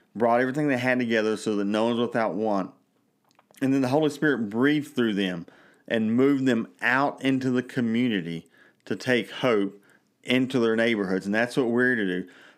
brought everything they had together so that no one was without one. And then the Holy Spirit breathed through them and moved them out into the community to take hope into their neighborhoods. And that's what we're here to do.